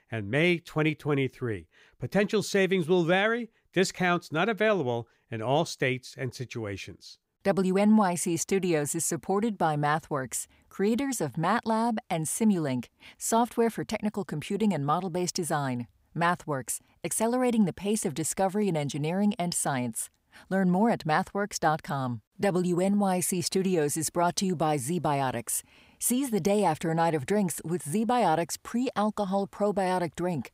and May 2023. Potential savings will vary, discounts not available in all states and situations. WNYC Studios is supported by MathWorks, creators of MATLAB and Simulink, software for technical computing and model based design. MathWorks, accelerating the pace of discovery in engineering and science. Learn more at mathworks.com. WNYC Studios is brought to you by ZBiotics. Seize the day after a night of drinks with ZBiotics Pre Alcohol Probiotic Drink.